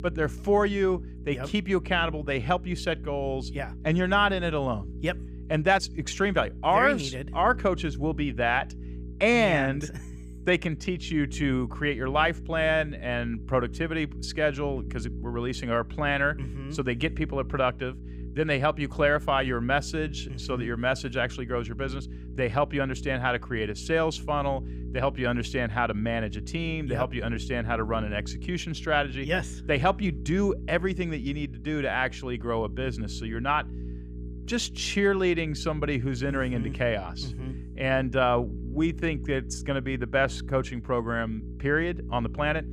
but they're for you they yep. keep you accountable they help you set goals Yeah. and you're not in it alone yep and that's extreme value Ours, needed. our coaches will be that and mm-hmm. They can teach you to create your life plan and productivity schedule because we're releasing our planner. Mm-hmm. So they get people that are productive. Then they help you clarify your message mm-hmm. so that your message actually grows your business. They help you understand how to create a sales funnel. They help you understand how to manage a team. They yep. help you understand how to run an execution strategy. Yes, they help you do everything that you need to do to actually grow a business. So you're not. Just cheerleading somebody who's entering mm-hmm. into chaos. Mm-hmm. And uh, we think it's gonna be the best coaching program, period, on the planet.